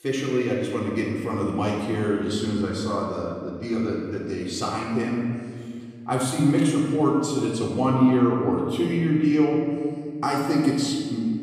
I just wanted to get in front of the mic here as soon as I saw the, the deal that, that they signed him. I've seen mixed reports that it's a one year or a two year deal. I think it's,